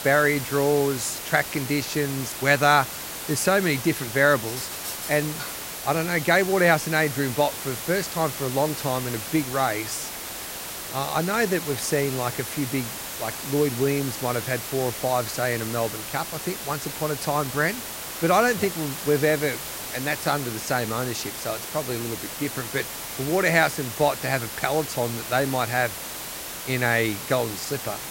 barrier draws, track conditions, weather. There's so many different variables. And I don't know, Gay Waterhouse and Adrian Bott for the first time for a long time in a big race. Uh, I know that we've seen like a few big, like Lloyd Williams might have had four or five, say, in a Melbourne Cup, I think, once upon a time, Brent. But I don't think we've, we've ever... And that's under the same ownership. So it's probably a little bit different. But for Waterhouse and Bot to have a Peloton that they might have in a golden slipper,